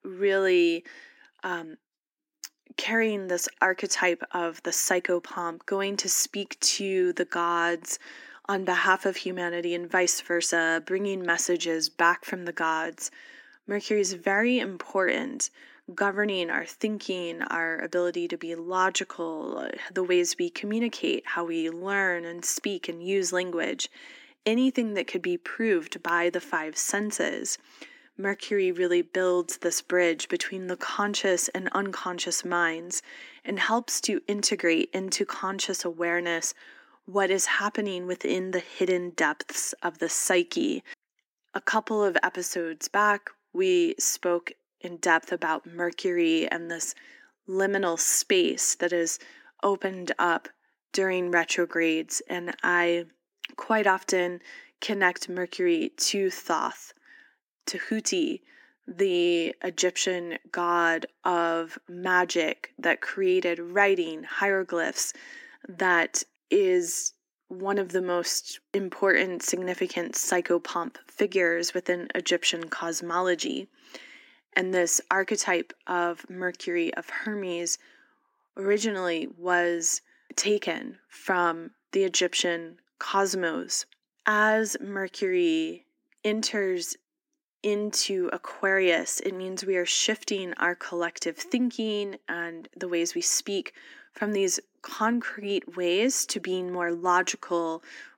really um, carrying this archetype of the psychopomp, going to speak to the gods on behalf of humanity and vice versa, bringing messages back from the gods. Mercury is very important, governing our thinking, our ability to be logical, the ways we communicate, how we learn and speak and use language. Anything that could be proved by the five senses. Mercury really builds this bridge between the conscious and unconscious minds and helps to integrate into conscious awareness what is happening within the hidden depths of the psyche. A couple of episodes back, we spoke in depth about Mercury and this liminal space that is opened up during retrogrades. And I quite often connect mercury to thoth to huti the egyptian god of magic that created writing hieroglyphs that is one of the most important significant psychopomp figures within egyptian cosmology and this archetype of mercury of hermes originally was taken from the egyptian Cosmos. As Mercury enters into Aquarius, it means we are shifting our collective thinking and the ways we speak from these concrete ways to being more logical,